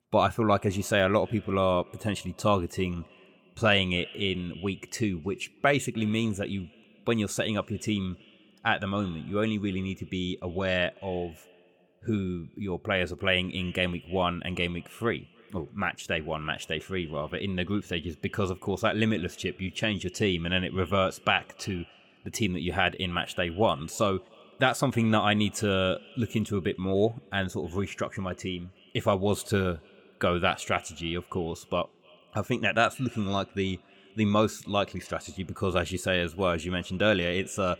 But I feel like as you say a lot of people are potentially targeting playing it in week two, which basically means that you when you're setting up your team at the moment you only really need to be aware of who your players are playing in game week one and game week three or match day one match day three rather in the group stages because of course that limitless chip you change your team and then it reverts back to the team that you had in match day one so that's something that I need to look into a bit more and sort of restructure my team if I was to go that strategy of course but I think that that's looking like the the most likely strategy because as you say as well as you mentioned earlier it's a,